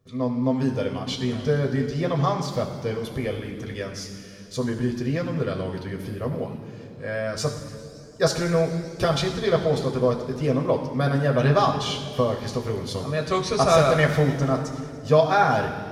någon, någon vidare match. Det är, inte, det är inte genom hans fötter och spelintelligens som vi bryter igenom det där laget och gör fyra mål. Eh, så att, jag skulle nog kanske inte vilja påstå att det var ett, ett genombrott men en jävla revansch för Kristoffer Olsson. Ja, men jag tror också så att så här... sätta ner foten att jag är